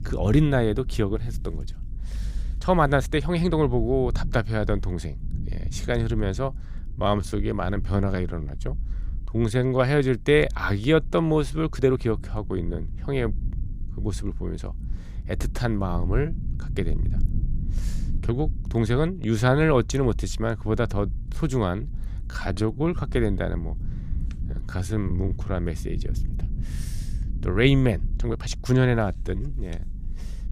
그 어린 나이에도 기억을 했었던 거죠. 처음 만났을 때 형의 행동을 보고 답답해하던 동생. 예, 시간이 흐르면서 마음 속에 많은 변화가 일어나죠. 동생과 헤어질 때 아기였던 모습을 그대로 기억하고 있는 형의. 그 모습을 보면서 애틋한 마음을 갖게 됩니다. 결국 동생은 유산을 얻지는 못했지만 그보다 더 소중한 가족을 갖게 된다는 뭐 가슴 뭉클한 메시지였습니다. 더레인맨 1989년에 나왔던 예.